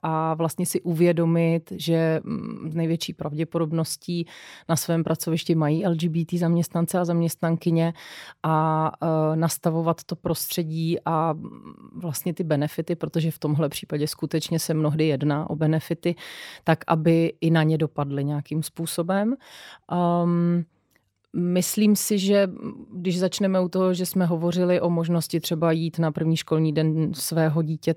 a vlastně si uvědomit, že z největší pravděpodobností na svém pracovišti mají LGBT zaměstnance a zaměstnankyně a uh, nastavovat to prostředí a vlastně ty benefity, protože v tomhle případě skutečně se mnohdy jedná o benefity, tak aby i na ně dopadly nějakým způsobem. Um, Myslím si, že když začneme u toho, že jsme hovořili o možnosti třeba jít na první školní den svého